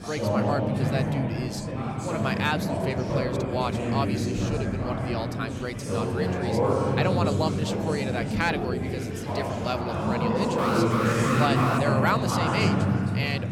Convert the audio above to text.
breaks my heart because that dude is one of my absolute favorite players to watch and obviously should have been one of the all time greats, if not for injuries. I don't want to lump Nishikori into that category because it's a different level of perennial injuries, but they're around the same age and